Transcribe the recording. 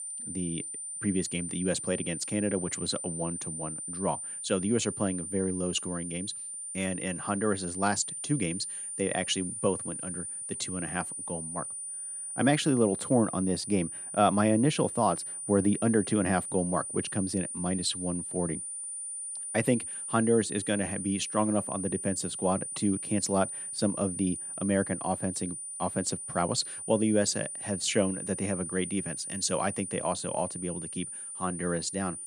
the. Previous game the U.S. played against Canada, which was a one to one draw. So the U.S. are playing very low scoring games. And in Honduras' last two games, they actually both went under the two and a half goal mark. I'm actually a little torn on this game. Uh, my initial thoughts were the under two and a half goal mark, which comes in at minus 140. I think Honduras is going to be strong enough on the defensive squad to cancel out some of the American offensing offensive prowess while the US has shown that they have a great defense and so I think they also ought to be able to keep Honduras down